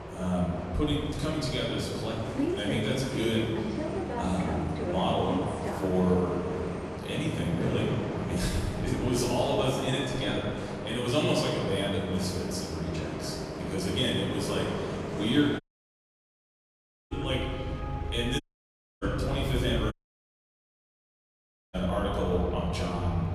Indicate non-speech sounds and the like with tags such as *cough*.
putting, coming together as a collective. And I think that's a good... Um, Model for anything, really. I mean, *laughs* it was all of us in it together, and it was almost like a band of misfits and rejects. Because again, it was like we're, it like. And this 25th anniversary. article on John